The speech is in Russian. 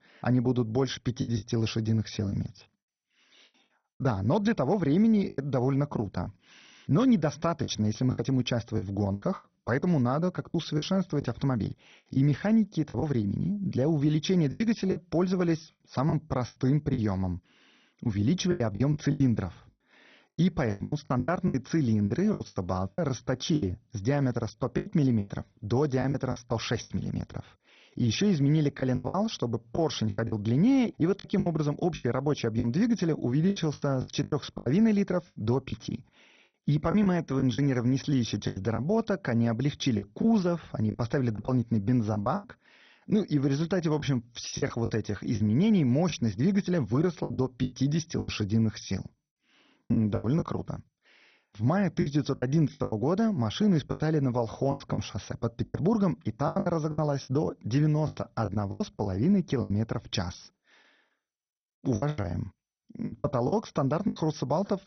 они будут больше 50 лошадиных сил иметь. Да, но для того времени это довольно круто. Но недостаточно, если мы хотим участвовать в гонках. Поэтому надо как-то усовершенствовать автомобиль. И механики того времени для увеличения двигателя пользовались самым простым приемом. Увеличивали объем цилиндров. И поэтому стандартные цилиндры Руссобалта расточили с диаметра 105 мм до диаметра 106 мм. И еще изменили коленвал, чтобы поршень ходил длиннее. И вот таким образом общий рабочий объем двигателя увеличился с 4,5 литров до 5 и помимо этого инженеры внесли еще часть доработок, они облегчили кузов, они поставили дополнительный бензобак. Ну и в результате, в общем, всех вот этих изменений мощность двигателя выросла до 50 лошадиных сил. Довольно круто. В мае 1911 года машину испытали на Волхонском шоссе под Петербургом, и там она разогналась до 91,5 км в час. Уважаем потолок стандартных Руссобалтов